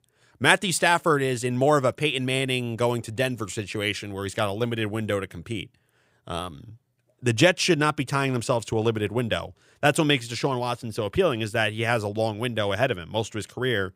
Matthew Stafford is in more of a Peyton Manning going to Denver situation where he's got a limited window to compete. Um, the Jets should not be tying themselves to a limited window. That's what makes Deshaun Watson so appealing is that he has a long window ahead of him. Most of his career